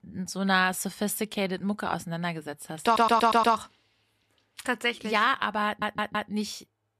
so einer sophisticated Mucke auseinandergesetzt hast. Doch, tatsächlich. Ja, aber nicht